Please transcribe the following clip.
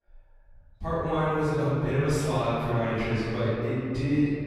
Part one was a bit of a slog for my interest, but it did